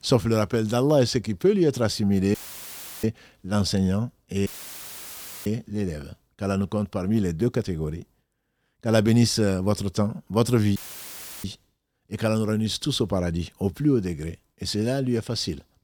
sauf le rappel d'Allah et ce qui peut lui être assimilé, l'enseignant et l'élève. Qu'Allah nous compte parmi les deux catégories. Qu'Allah bénisse votre temps, votre vie, et qu'Allah nous réunisse tous au paradis, au plus haut degré. Et cela lui est facile,